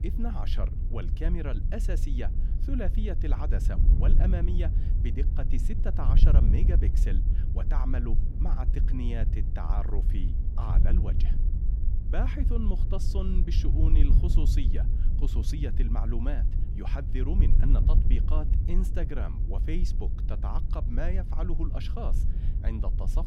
12 والكاميرا الاساسيه ثلاثيه العدسه والاماميه بدقه 16 ميجا بكسل وتعمل مع تقنيات التعرف على الوجه باحث مختص بالشؤون الخصوصيه خصوصيه المعلومات يحذر من ان تطبيقات انستغرام وفيسبوك تتعقب ما يفعله الاشخاص عند